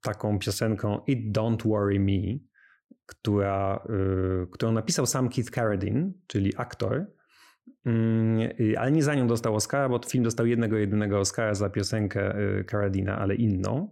taką piosenką It Don't Worry Me, która, którą napisał sam Keith Carradine, czyli aktor. Ale nie za nią dostał Oscara, bo ten film dostał jednego, jedynego Oscara za piosenkę Karadina, ale inną.